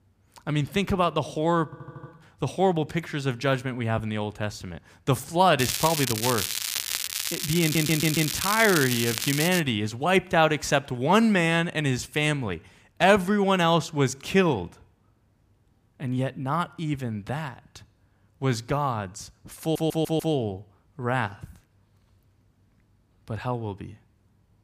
I mean, think about the, horror, the horrible pictures of judgment we have in the Old Testament. The flood is probably the worst. It, the entirety of humanity is wiped out except one man and his family, everyone else was killed. And yet, not even that was God's full wrath. But hell will be.